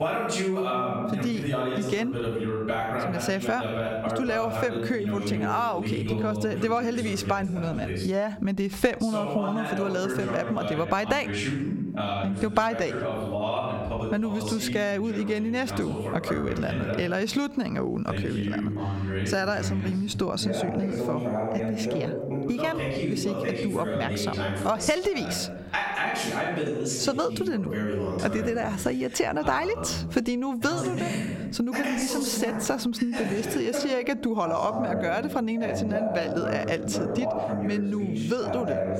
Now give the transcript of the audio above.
Fordi, igen, som jeg sagde før, hvis du laver fem køb, hvor du tænker, ah, okay, de koster, det var heldigvis bare en 100 mand. Ja, men det er 500 kroner, for du har lavet fem af dem, og det var bare i dag. Det var bare i dag. Men nu, hvis du skal ud igen i næste uge og købe et eller andet, eller i slutningen af ugen og købe et eller andet, så er der altså en rimelig stor sandsynlighed for, at det sker igen, hvis ikke at du er opmærksom. Og heldigvis, så ved du det nu. Og det er det, der er så irriterende dejligt, fordi nu ved du det, så nu kan den ligesom sætte sig som sådan en bevidsthed. Jeg siger ikke, at du holder op med at gøre det fra den ene dag til den anden. Valget er altid dit. Men nu ved du det.